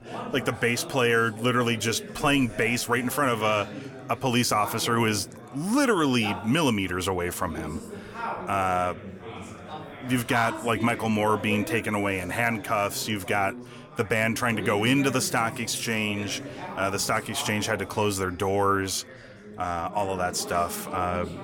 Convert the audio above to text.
like the bass player, literally just playing bass right in front of a, a police officer who is literally millimeters away from him. Uh, you've got like Michael Moore being taken away in handcuffs. You've got the band trying to go into the stock exchange. Uh, the stock exchange had to close their doors, uh, all of that stuff. Uh,